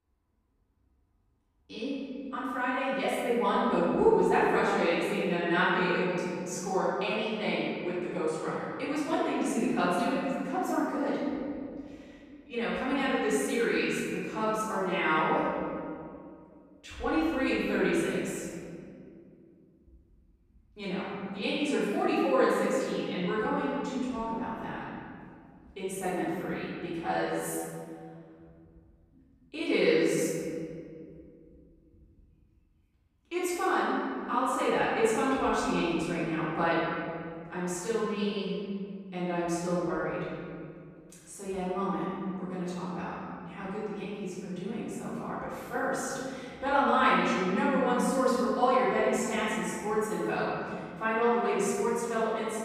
Eh? On Friday, yes, they won, but whoo, was that frustrating seeing them not be able to score anything with the Ghost Runner? It was one thing to see the Cubs do it because the Cubs aren't good, you know. Coming out of this series, the Cubs are now 23 and 36, you know, the Yankees are 44 and 16, and we're going to talk about that in segment three because it is. It's fun, I'll say that. It's fun to watch the Yankees right now, but I'm still me and I'm still worried. So, yeah, in a moment, we're going to talk about how good the Yankees are doing so far. But first, Bet Online is your number one source for all your betting stats and sports info. Find all the latest sports developments,